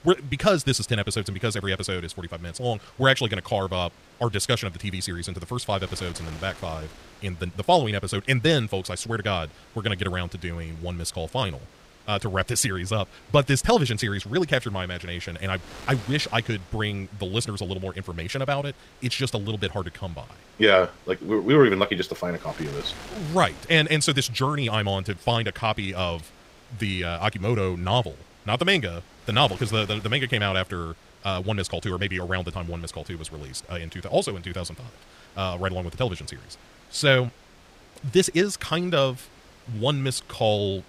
we're, because this is 10 episodes and because every episode is 45 minutes long, we're actually going to carve up our discussion of the TV series into the first five episodes and then the back five and then the following episode. And then, folks, I swear to God, we're going to get around to doing one missed call final uh to wrap this series up but this television series really captured my imagination and i i wish i could bring the listeners a little more information about it it's just a little bit hard to come by yeah like we were, we were even lucky just to find a copy of this right and and so this journey i'm on to find a copy of the uh akimoto novel not the manga the novel because the, the the manga came out after uh, one miss call two, or maybe around the time one miss call two was released uh, in two th- also in two thousand five, uh, right along with the television series. So this is kind of one miss call